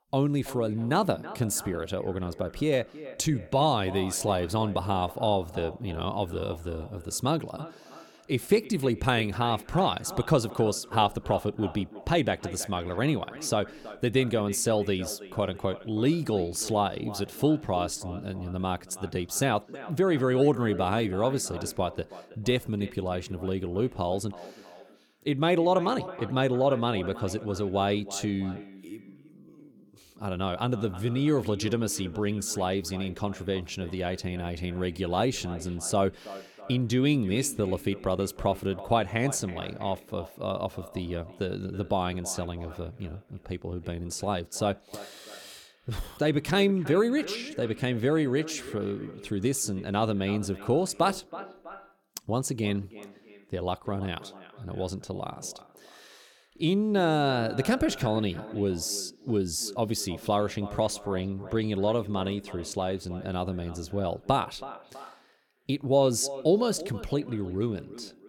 only for another conspirator organized by pierre to buy these slaves on behalf of the you know of the of the, of the smuggler Effectively paying half price because, of course, half the profit would be paid back to the smuggler anyway. So they'd then go and sell these quote unquote legal slaves at full price in, in the markets of the deep south. Very, very ordinary behavior, obviously, despite the deaf manipulation of legal loopholes. And it made a lot of money. It made a lot of money because it was a way to, I don't know, under the veneer of legitimacy, bring slaves in in contravention of the 1818 regulations. And so. In doing this, the Lafitte brothers profited quite handsomely off of uh, off of the, uh, the, the buying and selling of uh, you know people who'd been enslaved. So they became very rich. They became very rich for, through this and, and other means, of course. But once again, their luck ran out, and it wasn't to last. In uh, the Campeche colony was was obviously flourishing, prospering, bringing a lot of money through slaves and and other means as well. But it was almost completely ruined